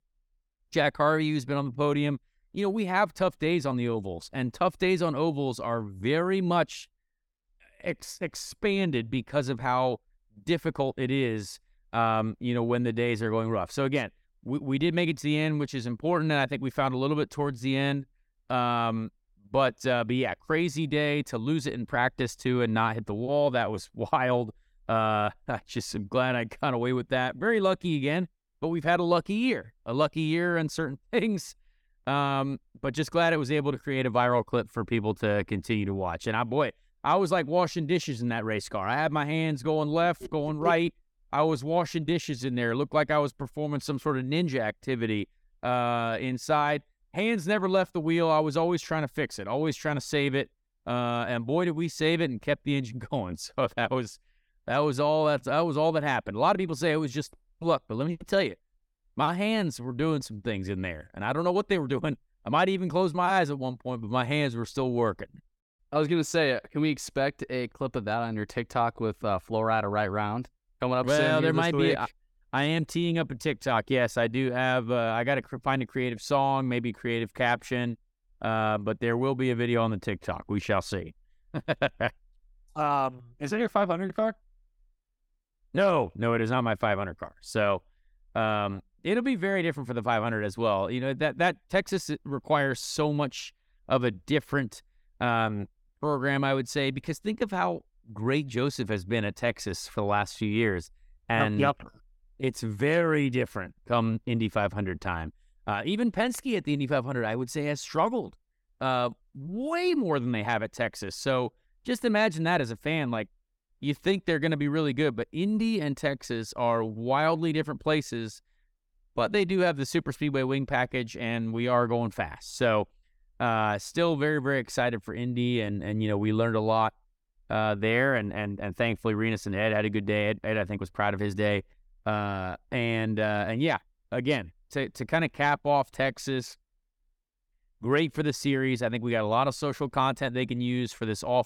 jack harvey who's been on the podium you know we have tough days on the ovals and tough days on ovals are very much ex- expanded because of how difficult it is um, you know when the days are going rough so again we, we did make it to the end which is important and i think we found a little bit towards the end um, but, uh, but yeah crazy day to lose it in practice too and not hit the wall that was wild uh, just I'm glad i got away with that very lucky again but we've had a lucky year a lucky year in certain things um, but just glad it was able to create a viral clip for people to continue to watch and i boy i was like washing dishes in that race car i had my hands going left going right I was washing dishes in there. It looked like I was performing some sort of ninja activity uh, inside. Hands never left the wheel. I was always trying to fix it, always trying to save it. Uh, and boy, did we save it and kept the engine going. So that was, that was all. That that was all that happened. A lot of people say it was just luck, but let me tell you, my hands were doing some things in there, and I don't know what they were doing. I might even close my eyes at one point, but my hands were still working. I was gonna say, can we expect a clip of that on your TikTok with uh, Florida right round? Well, so there this might week. be. I, I am teeing up a TikTok. Yes, I do have. Uh, I got to find a creative song, maybe creative caption. Uh, but there will be a video on the TikTok. We shall see. um, is that your 500 car? No, no, it is not my 500 car. So um, it'll be very different for the 500 as well. You know that that Texas requires so much of a different um, program. I would say because think of how. Great, Joseph has been at Texas for the last few years, and yep, yep. it's very different. Come Indy Five Hundred time, uh, even Penske at the Indy Five Hundred, I would say, has struggled uh, way more than they have at Texas. So just imagine that as a fan, like you think they're going to be really good, but Indy and Texas are wildly different places. But they do have the Super Speedway wing package, and we are going fast. So uh, still very very excited for Indy, and and you know we learned a lot. Uh, there and and, and thankfully rena's and ed had a good day ed, ed i think was proud of his day uh, and uh, and yeah again to, to kind of cap off texas great for the series i think we got a lot of social content they can use for this